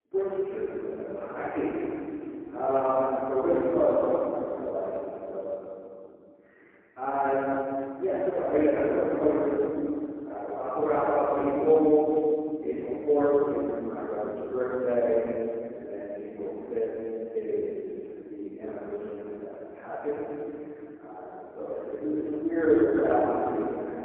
which jersey I'm gonna buy um, for which college prospect, cause I like him. So, uh, yeah, so again, as I'm recording this, uh, we're about to wrap up April. April 4th is my brother's birthday. And then April 5th is the anniversary of my dad's passing. Uh, so it's, it's, it's a weird balancing